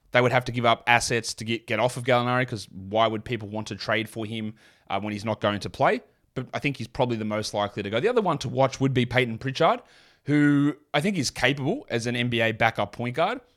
They would have to give up assets to get, get off of Gallinari because why would people want to trade for him uh, when he's not going to play? But I think he's probably the most likely to go. The other one to watch would be Peyton Pritchard, who I think is capable as an NBA backup point guard.